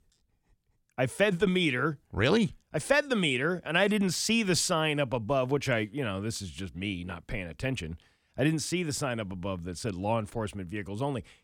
i fed the meter really i fed the meter and i didn't see the sign up above which i you know this is just me not paying attention i didn't see the sign up above that said law enforcement vehicles only